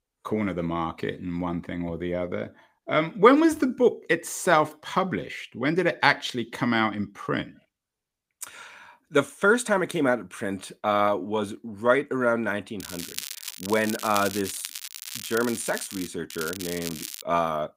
corner the market in one thing or the other. Um, when was the book itself published? When did it actually come out in print? The first time it came out in print uh, was right around 1900 when uh, this German sex researcher named, uh,